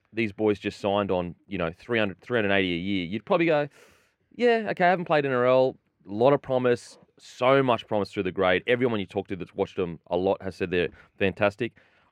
these boys just signed on you know 300 380 a year you'd probably go yeah okay I haven't played in NRL a lot of promise, so much promise through the grade. Everyone you talk to that's watched them a lot has said they're fantastic.